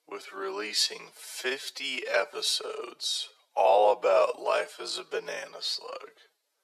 with releasing 50 episodes all about life as a banana slug.